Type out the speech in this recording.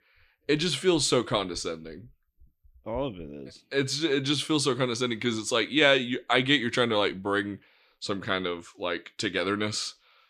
it just feels so condescending all of it is it's it just feels so condescending because it's like yeah you, i get you're trying to like bring some kind of like togetherness